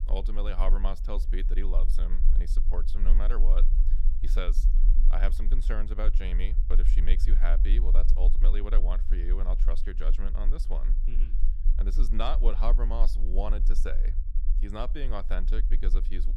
Ultimately, Habermas tells Pete that he loves him and he supports him no matter what. he says, I have some concerns about Jamie, but if she makes you happy, well that's ultimately what I want for you, and I'll trust your judgment on this one. Mm-hmm. And this is not what Habramas wanted to say. He's not being authentic because if he's